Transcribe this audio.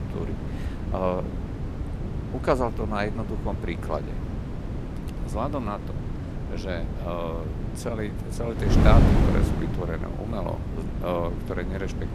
Ukázal to na jednoduchom príklade. Vzhľadom na to, že celé tie štáty, ktoré sú vytvorené umelo, ktoré